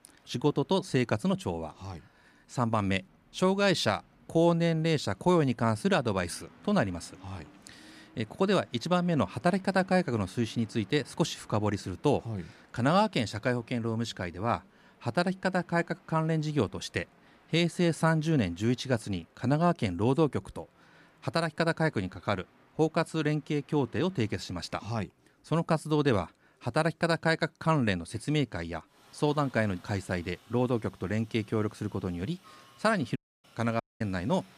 仕事と生活の調和3番目障害者高年齢者雇用に関するアドバイスとなりますここでは1番目の働き方改革の推進について少し深掘りすると神奈川県社会保険労務士会では働き方改革関連事業として平成30年11月に神奈川県労働局と働き方改革にかかる包括連携協定を締結しました、はい、その活動では働き方改革関連の説明会や相談会の開催で労働局と連携協力することによりさらに広神奈川県内の